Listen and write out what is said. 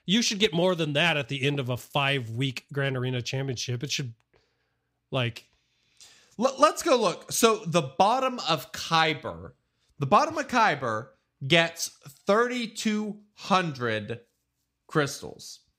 you should get more than that at the end of a five week Grand Arena Championship. It should like Let, let's go look. So the bottom of Kyber, the bottom of Kyber gets thirty two hundred crystals.